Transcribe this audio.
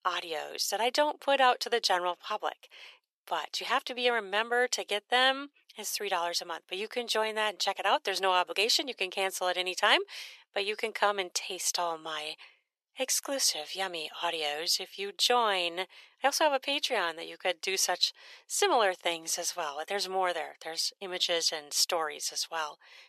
audios that I don't put out to the general public. But you have to be a member to get them is $3 a month. But you can join that and check it out. There's no obligation. You can cancel at any time. But you can come and taste all my exclusive, yummy audios if you join. I also have a Patreon that you could do such similar things as well. There's more there. There's images and stories as well,